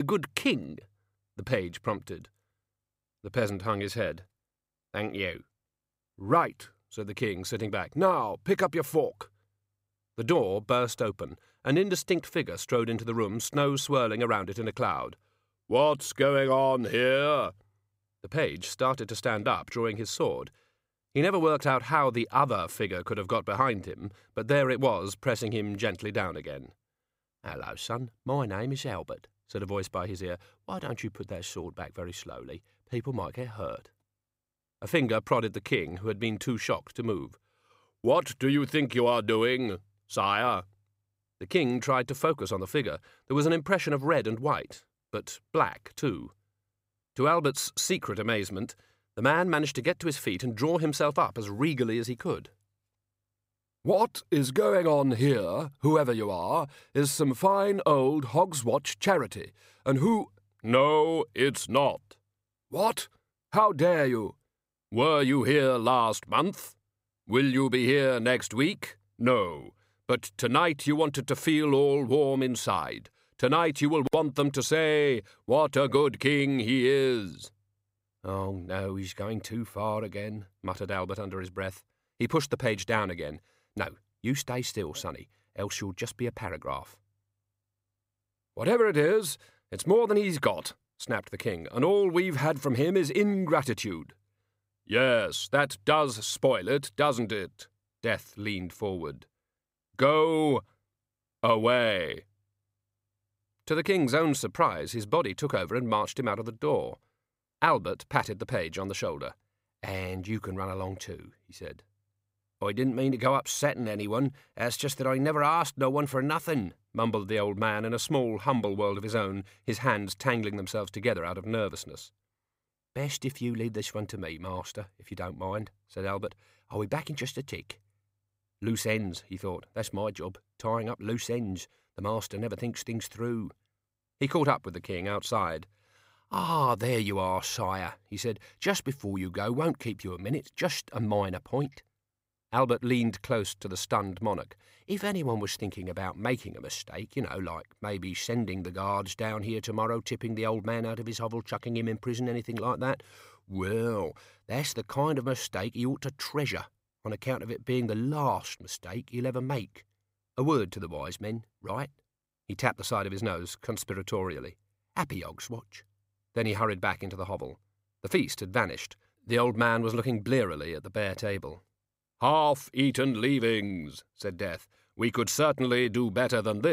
good king? the page prompted. The peasant hung his head. Thank you. Right, said the king, sitting back. Now, pick up your fork. The door burst open. An indistinct figure strode into the room, snow swirling around it in a cloud. What's going on here? The page started to stand up, drawing his sword. He never worked out how the other figure could have got behind him, but there it was, pressing him gently down again. Hello, son. My name is Albert, said a voice by his ear. Why don't you put that sword back very slowly? People might get hurt. A finger prodded the king, who had been too shocked to move. What do you think you are doing, sire? The king tried to focus on the figure. There was an impression of red and white, but black too. To Albert's secret amazement, the man managed to get to his feet and draw himself up as regally as he could. What is going on here, whoever you are, is some fine old hog's watch charity, and who. No, it's not. What? How dare you? Were you here last month? Will you be here next week? No, but tonight you wanted to feel all warm inside. Tonight you will want them to say what a good king he is. Oh, no, he's going too far again, muttered Albert under his breath. He pushed the page down again. No, you stay still, Sonny, else you'll just be a paragraph. Whatever it is, it's more than he's got, snapped the king, and all we've had from him is ingratitude. Yes, that does spoil it, doesn't it? Death leaned forward. Go away. To the king's own surprise, his body took over and marched him out of the door. Albert patted the page on the shoulder. And you can run along too, he said. I didn't mean to go upsetting anyone, that's just that I never asked no one for nothing, mumbled the old man in a small, humble world of his own, his hands tangling themselves together out of nervousness. Best if you leave this one to me, master, if you don't mind, said Albert. I'll be back in just a tick. Loose ends, he thought. That's my job, tying up loose ends. The master never thinks things through. He caught up with the king outside. Ah, there you are, sire, he said. Just before you go, won't keep you a minute, just a minor point. Albert leaned close to the stunned monarch. If anyone was thinking about making a mistake, you know, like maybe sending the guards down here tomorrow, tipping the old man out of his hovel, chucking him in prison, anything like that. Well, that's the kind of mistake he ought to treasure, on account of it being the last mistake you'll ever make. A word to the wise men, right? He tapped the side of his nose conspiratorially. Happy Ogswatch. Then he hurried back into the hovel. The feast had vanished. The old man was looking blearily at the bare table. Half eaten leavings, said Death. We could certainly do better than